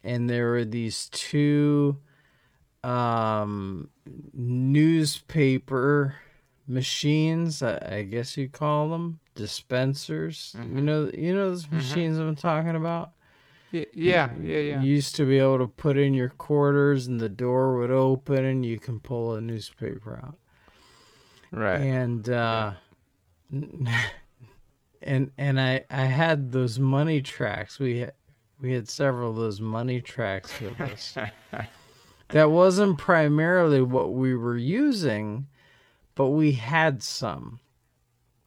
and there were these two um, newspaper machines. I guess you call them dispensers. Mm-hmm. You know, you know those machines mm-hmm. I'm talking about. Y- yeah, you, yeah, yeah. You used to be able to put in your quarters, and the door would open, and you can pull a newspaper out. Right. And. Uh, yeah. And, and I, I had those money tracks. We had we had several of those money tracks with us. That wasn't primarily what we were using, but we had some.